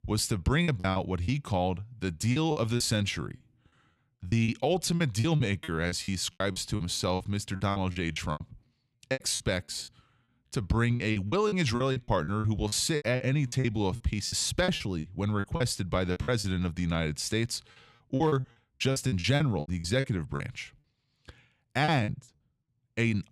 was to bring about what he called the deal of the century. The ultimate deal maker, as he ascribes to himself, Mr. Donald J. Trump, expects to bring a willing Israeli partner who will sit at any table of peace, especially when requested by the President of the United States. Or just in general, the executive branch, and an